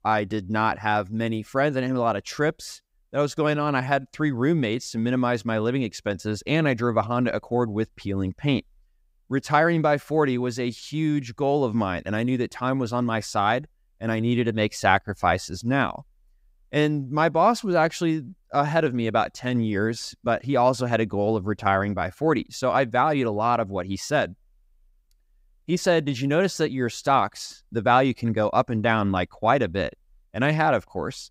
I did not have many friends. I didn't have a lot of trips that was going on. I had three roommates to minimize my living expenses, and I drove a Honda Accord with peeling paint. Retiring by 40 was a huge goal of mine, and I knew that time was on my side and I needed to make sacrifices now. And my boss was actually ahead of me about 10 years, but he also had a goal of retiring by 40. So I valued a lot of what he said. He said, "Did you notice that your stocks, the value can go up and down like quite a bit." And I had, of course.